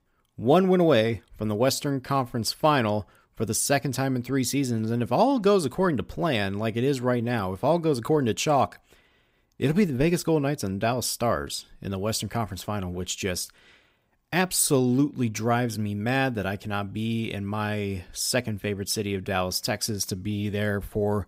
One went away from the Western Conference final for the second time in three seasons. And if all goes according to plan, like it is right now, if all goes according to chalk, It'll be the Vegas Golden Knights and the Dallas Stars in the Western Conference Final, which just absolutely drives me mad that I cannot be in my second favorite city of Dallas, Texas to be there for